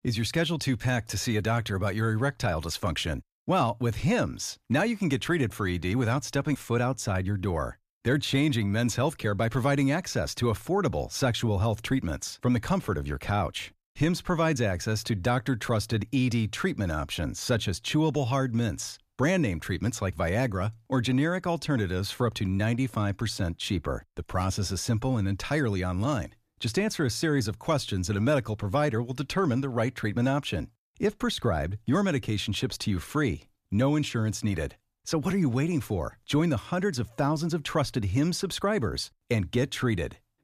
is your schedule too packed to see a doctor about your erectile dysfunction well with hims now you can get treated for ed without stepping foot outside your door they're changing men's health care by providing access to affordable sexual health treatments from the comfort of your couch Hims provides access to doctor-trusted ED treatment options such as chewable hard mints, brand-name treatments like Viagra, or generic alternatives for up to 95% cheaper. The process is simple and entirely online. Just answer a series of questions and a medical provider will determine the right treatment option. If prescribed, your medication ships to you free, no insurance needed. So what are you waiting for? Join the hundreds of thousands of trusted Hims subscribers and get treated.